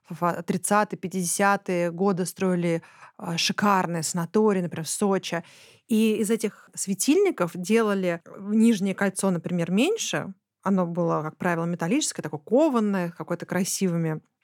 в 30-е, 50-е годы строили шикарные санатории, например, в Сочи. И из этих светильников делали нижнее кольцо, например, меньше, оно было, как правило, металлическое, такое кованное, какое-то красивыми